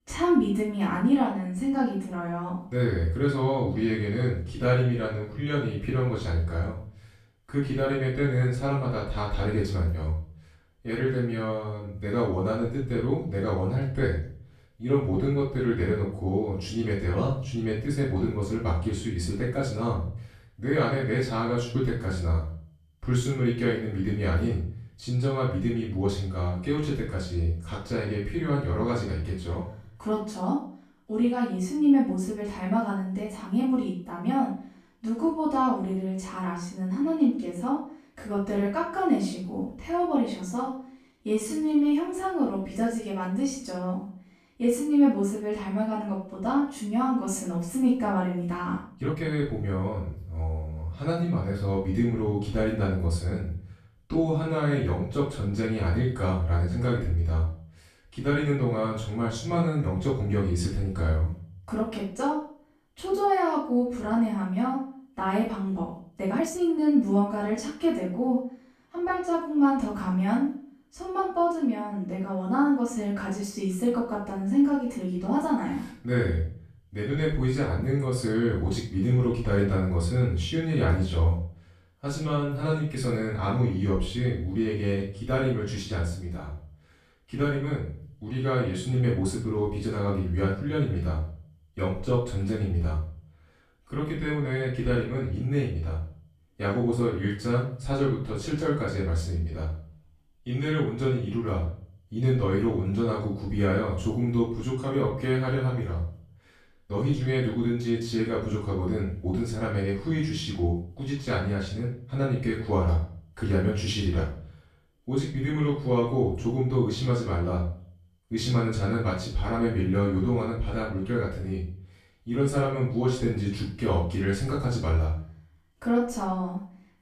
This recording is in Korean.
참 믿음이 아니라는 생각이 들어요. 네, 그래서 우리에게는 기다림이라는 훈련이 필요한 것이 아닐까요? 그 기다림의 때는 사람마다 다 다르겠지만요. 예를 들면, 내가 원하는 뜻대로 내가 원할 때, 이런 모든 것들을 내려놓고 주님의 때와 주님의 뜻의 모든 것을 맡길 수 있을 때까지나, 내 안에 내 자아가 죽을 때까지나, 불순물이 껴있는 믿음이 아닌, 진정한 믿음이 무엇인가 깨우칠 때까지 각자에게 필요한 여러 가지가 있겠죠. 그렇죠. 우리가 예수님의 모습을 닮아가는데 장애물이 있다면 누구보다 우리를 잘 아시는 하나님께서 그것들을 깎아내시고 태워버리셔서 예수님의 형상으로 빚어지게 만드시죠. 예수님의 모습을 닮아가는 것보다 중요한 것은 없으니까 말입니다. 이렇게 보면, 어, 하나님 안에서 믿음으로 기다린다는 것은 또 하나의 영적 전쟁이 아닐까라는 생각이 듭니다. 기다리는 동안 정말 수많은 영적 공격이 있을 테니까요. 그렇겠죠? 초조해하고 불안해하며, 나의 방법, 내가 할수 있는 무언가를 찾게 되고, 한 발자국만 더 가면, 손만 뻗으면 내가 원하는 것을 가질 수 있을 것 같다는 생각이 들기도 하잖아요. 네. 내 눈에 보이지 않는 것을 오직 믿음으로 기다린다는 것은 쉬운 일이 아니죠. 하지만 하나님께서는 아무 이유 없이 우리에게 기다림을 주시지 않습니다. 기다림은 우리가 예수님의 모습으로 빚어나가기 위한 훈련입니다. 영적 전쟁입니다. 그렇기 때문에 기다림은 인내입니다. 야고보서 1장 4절부터 7절까지의 말씀입니다. 인내를 온전히 이루라. 이는 너희로 온전하고 구비하여 조금도 부족함이 없게 하려 함이라. 너희 중에 누구든지 지혜가 부족하거든 모든 사람에게 후의 주시고 꾸짖지 아니하시는 하나님께 구하라. 그리하면 주시리라. 오직 믿음으로 구하고 조금도 의심하지 말라. 의심하는 자는 마치 바람에 밀려 요동하는 바다 물결 같으니 이런 사람은 무엇이든지 죽게 얻기를 생각하지 말라. 그렇죠.